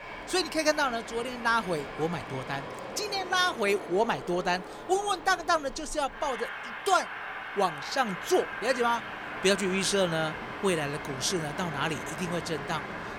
。所以你可以看到呢，昨天拉回我买多单，今天拉回我买多单，稳稳当当的，就是要抱着一段往上做，了解吗？不要去预设呢未来的股市呢到哪里一定会震荡